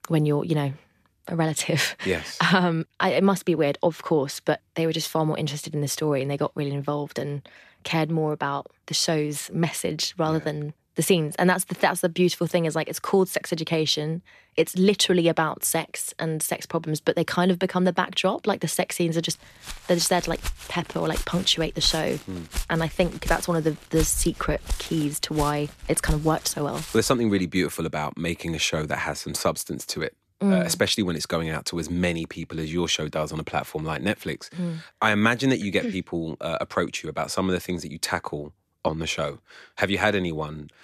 when you're you know a relative yes um I, it must be weird of course but they were just far more interested in the story and they got really involved and cared more about the show's message rather yeah. than the scenes and that's the that's the beautiful thing is like it's called sex education it's literally about sex and sex problems but they kind of become the backdrop like the sex scenes are just they just there to like pepper or like punctuate the show mm. and i think that's one of the the secret keys to why it's kind of worked so well, well there's something really beautiful about making a show that has some substance to it Mm. Uh, especially when it's going out to as many people as your show does on a platform like Netflix, mm. I imagine that you get people uh, approach you about some of the things that you tackle on the show. Have you had anyone